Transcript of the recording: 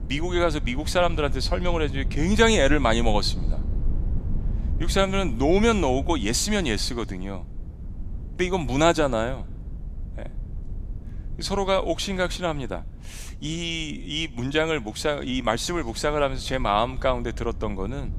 미국에 가서 미국 사람들한테 설명을 해주니 굉장히 애를 많이 먹었습니다 미국 사람들은 놓으면 놓고 예스면 예스거든요 근데 이건 문화잖아요 네. 서로가 옥신각신합니다 이이 이 문장을 목사 이 말씀을 목상을 하면서 제 마음 가운데 들었던 거는